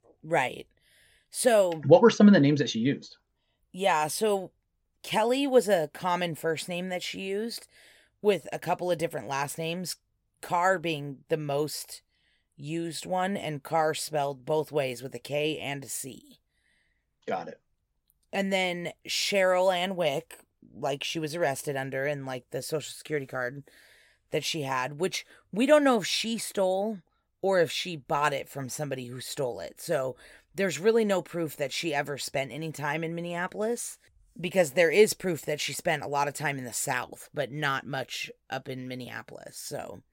right so what were some of the names that she used yeah so kelly was a common first name that she used with a couple of different last names car being the most used one and car spelled both ways with a k and a c got it and then cheryl and wick like she was arrested under and like the social security card that she had, which we don't know if she stole or if she bought it from somebody who stole it. So there's really no proof that she ever spent any time in Minneapolis because there is proof that she spent a lot of time in the South, but not much up in Minneapolis. So,